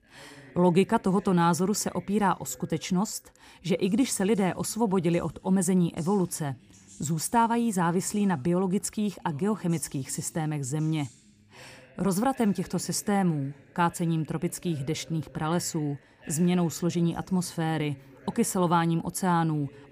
Logika tohoto názoru se opírá o skutečnost, že i když se lidé osvobodili od omezení evoluce, zůstávají závislí na biologických a geochemických systémech země. Rozvratem těchto systémů, kácením tropických deštných pralesů, změnou složení atmosféry, okyselováním oceánů